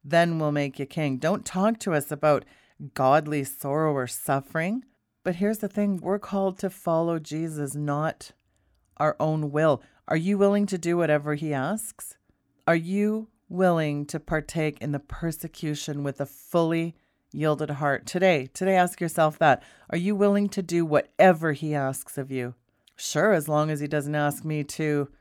then we'll make you king. Don't talk to us about godly sorrow or suffering but here's the thing we're called to follow jesus not our own will are you willing to do whatever he asks are you willing to partake in the persecution with a fully yielded heart today today ask yourself that are you willing to do whatever he asks of you sure as long as he doesn't ask me to